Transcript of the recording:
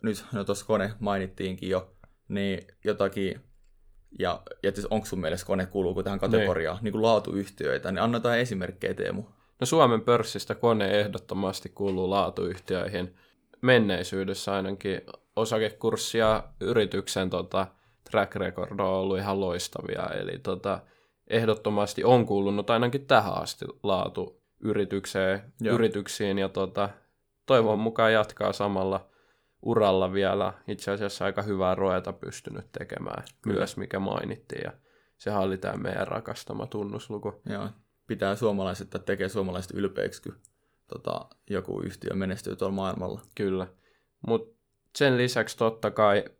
nyt no tuossa kone mainittiinkin jo, niin jotakin, ja, ja onko sun mielessä kone kuuluuko tähän kategoriaan, ne. niin, niin laatuyhtiöitä, niin annetaan esimerkkejä Teemu. No Suomen pörssistä kone ehdottomasti kuuluu laatuyhtiöihin, menneisyydessä ainakin osakekurssia yrityksen tota, track record on ollut ihan loistavia, eli tota, ehdottomasti on kuulunut ainakin tähän asti laatu yrityksiin ja tota, Toivon mukaan jatkaa samalla uralla vielä. Itse asiassa aika hyvää roeta pystynyt tekemään myös, mikä mainittiin, ja se hallitaan meidän rakastama tunnusluku Joo. Pitää suomalaiset, että tekee suomalaiset ylpeiksi tota, joku yhtiö menestyy tuolla maailmalla. Kyllä. Mutta sen lisäksi totta kai